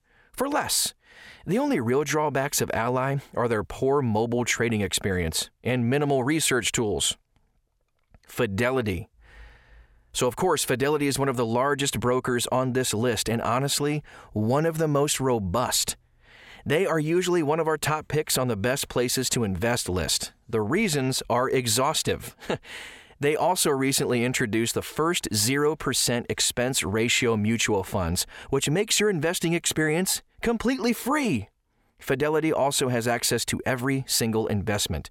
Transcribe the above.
For less. The only real drawbacks of Ally are their poor mobile trading experience and minimal research tools. Fidelity. So, of course, Fidelity is one of the largest brokers on this list and honestly, one of the most robust. They are usually one of our top picks on the best places to invest list. The reasons are exhaustive. They also recently introduced the first 0% expense ratio mutual funds, which makes your investing experience completely free. Fidelity also has access to every single investment.